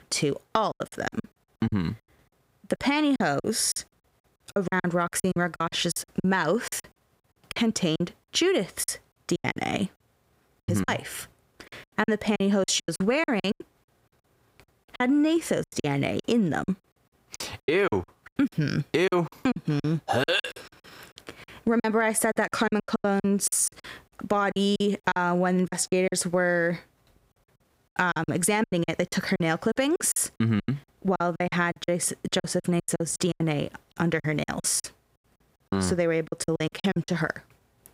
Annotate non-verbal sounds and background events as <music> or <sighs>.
to all of them. Mm-hmm. The pantyhose around Roxine Ragash's mouth contained Judith's DNA, his mm-hmm. wife. And the pantyhose she was wearing had Neso's DNA in them. Ew. Mm-hmm. Ew. Mm-hmm. <sighs> Remember, I said that Clement Colon's. Body, uh, when investigators were um, examining it, they took her nail clippings mm-hmm. while they had J- Joseph Naso's DNA under her nails. Mm. So they were able to link him to her.